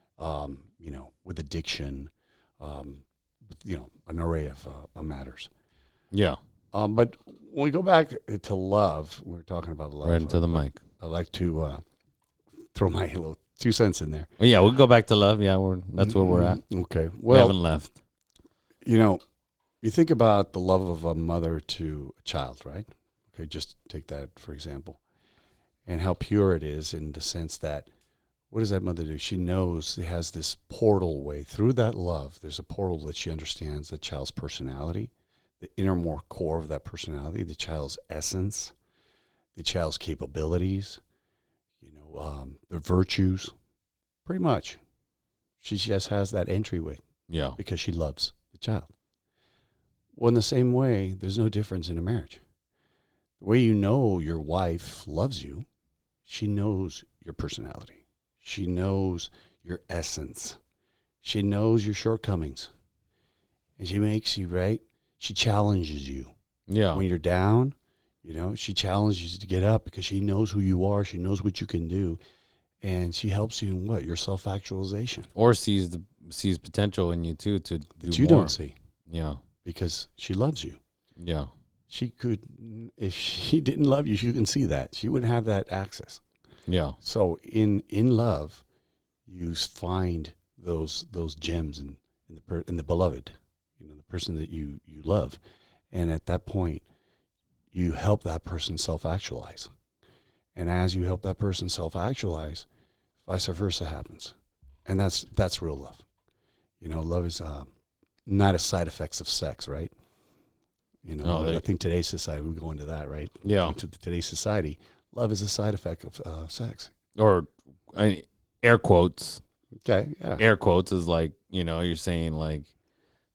you know, with addiction, um, you know, an array of, uh, matters. Yeah. Um, but when we go back to love, we we're talking about love. Right into I, the mic. I like to, uh, throw my little two cents in there well, yeah we'll go back to love yeah we're, that's mm-hmm. where we're at okay well, we haven't left you know you think about the love of a mother to a child right okay just take that for example and how pure it is in the sense that what does that mother do she knows it has this portal way through that love there's a portal that she understands the child's personality the inner more core of that personality the child's essence the child's capabilities um, the virtues pretty much she just has that entryway yeah because she loves the child. Well in the same way, there's no difference in a marriage. The way you know your wife loves you, she knows your personality. She knows your essence. She knows your shortcomings and she makes you right. She challenges you. yeah, when you're down, you know, she challenges you to get up because she knows who you are. She knows what you can do, and she helps you in what your self actualization, or sees the sees potential in you too to that do you more. don't see. Yeah, because she loves you. Yeah, she could if she didn't love you. she can see that she wouldn't have that access. Yeah. So in in love, you find those those gems in, in the in the beloved, you know, the person that you you love, and at that point you help that person self-actualize and as you help that person self-actualize vice versa happens. And that's, that's real love. You know, love is uh, not a side effect of sex, right? You know, no, they, I think today's society, we go into that, right? Yeah. To today's society, love is a side effect of uh, sex or I mean, air quotes. Okay. Yeah. Air quotes is like, you know, you're saying like,